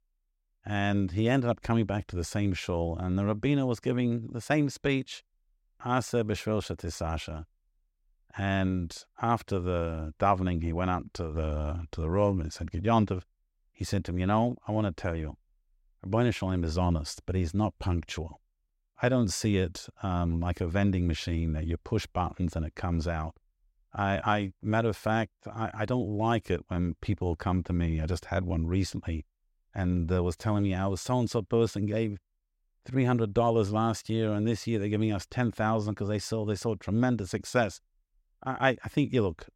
And he ended up coming back to the same Shul, and the Rabbina was giving the same speech, Asa, Beshvil Sasha. And after the davening, he went out to the, to the room and he said, he said to me, You know, I want to tell you, a Buenos is honest, but he's not punctual. I don't see it um, like a vending machine that you push buttons and it comes out. I, I matter of fact, I, I don't like it when people come to me. I just had one recently and uh, was telling me, I was so and so person gave $300 last year and this year they're giving us 10,000 because they saw, they saw tremendous success. I, I think you know, look,